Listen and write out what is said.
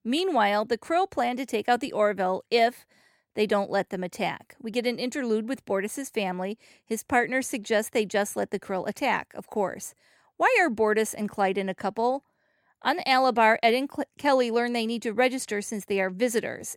Meanwhile, the Crow plan to take out the Orville if. They don't let them attack. We get an interlude with Bordas's family. His partner suggests they just let the krill attack. Of course, why are Bordas and Clyde in a couple? On Alibar, Ed and K- Kelly learn they need to register since they are visitors.